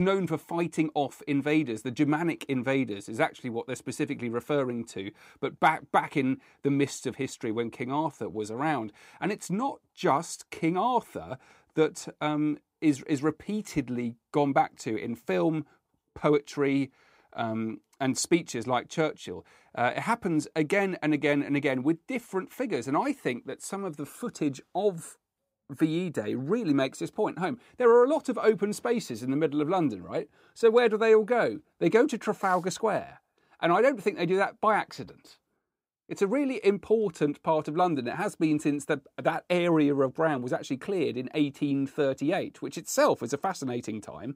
known for fighting off invaders. The Germanic invaders is actually what they're specifically referring to. But back back in the mists of history, when King Arthur was around, and it's not just King Arthur that um, is is repeatedly gone back to in film, poetry, um, and speeches like Churchill. Uh, it happens again and again and again with different figures. And I think that some of the footage of v-e day really makes this point home there are a lot of open spaces in the middle of london right so where do they all go they go to trafalgar square and i don't think they do that by accident it's a really important part of london it has been since the, that area of brown was actually cleared in 1838 which itself is a fascinating time